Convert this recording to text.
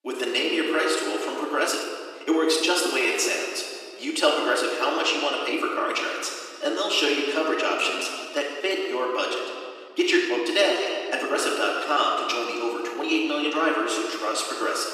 with the Name Your Price tool from Progressive. It works just the way it sounds. You tell Progressive how much you want to pay for car insurance, and they'll show you coverage options that fit your budget. Get your quote today at progressive.com to join the over 28 million drivers who trust